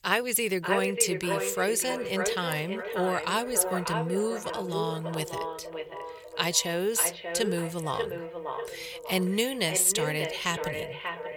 I was either going to be frozen in time or I was going to move along with it. I chose to move along. And newness started happening.